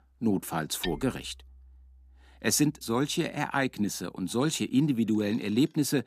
notfalls vor Gericht. Es sind solche Ereignisse und solche individuellen Erlebnisse,